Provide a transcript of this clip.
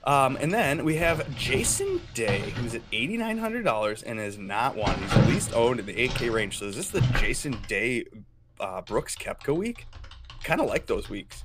and then we have Jason Day, who's at $8,900 and is not wanted. He's the least owned in the 8K range. So is this the Jason Day uh, Brooks Kepka week? Kind of like those weeks